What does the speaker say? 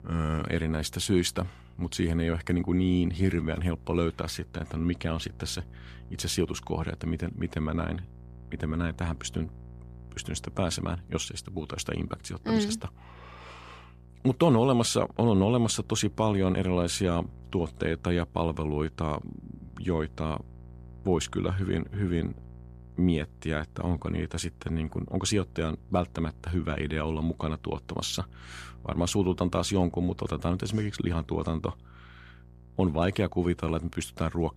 erinäistä syistä, mutta siihen ei ole ehkä niin, kuin, niin, hirveän helppo löytää sitten, että no mikä on sitten se itse sijoituskohde, että miten, miten, mä, näin, miten mä näin tähän pystyn, pystyn sitä pääsemään, jos ei sitä puhuta sitä impact-sijoittamisesta. Mm. Mutta on olemassa, on, on olemassa tosi paljon erilaisia tuotteita ja palveluita, joita voisi kyllä hyvin, hyvin miettiä, että onko niitä sitten, niin kun, onko sijoittajan välttämättä hyvä idea olla mukana tuottamassa. Varmaan suututan taas jonkun, mutta otetaan nyt esimerkiksi lihantuotanto. On vaikea kuvitella, että me pystytään